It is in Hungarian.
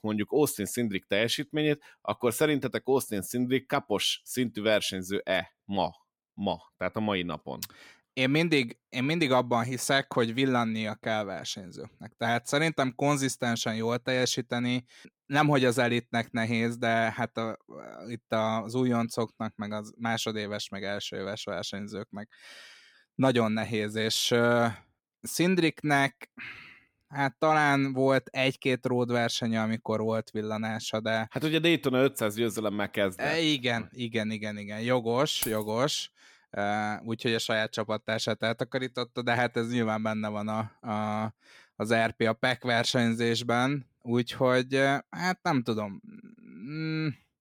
mondjuk Austin Szindrik teljesítményét, akkor szerintetek Austin Szindrik kapos szintű versenyző-e ma? Ma. Tehát a mai napon. Én mindig, én mindig abban hiszek, hogy villannia kell versenyzőknek. Tehát szerintem konzisztensen jól teljesíteni. Nem, hogy az elitnek nehéz, de hát a, itt az újoncoknak, meg az másodéves, meg elsőéves meg nagyon nehéz. És uh, Szindriknek hát talán volt egy-két ródversenye, amikor volt villanása, de... Hát ugye Daytona 500 győzelemmel kezdett. E, igen, igen, igen, igen. Jogos, jogos. Uh, úgyhogy a saját csapattársát eltakarította, de hát ez nyilván benne van a, a, az RP a PEC versenyzésben, úgyhogy hát nem tudom,